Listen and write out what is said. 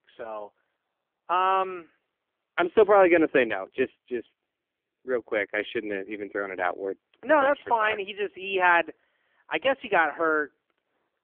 So, um, I'm still probably going to say no. Just, just real quick, I shouldn't have even thrown it outward. No, that's fine. Time. He just he had, I guess he got hurt.